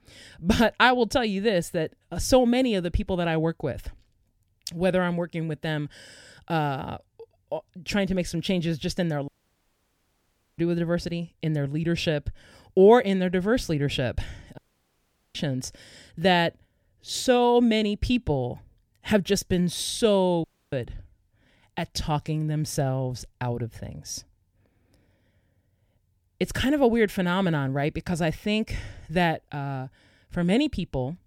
but i will tell you this that uh, so many of the people that i work with whether i'm working with them uh, trying to make some changes just in their life do with diversity in their leadership or in their diverse leadership organizations that so many people have just been so good at talking themselves out of things. It's kind of a weird phenomenon right because I think that uh, for many people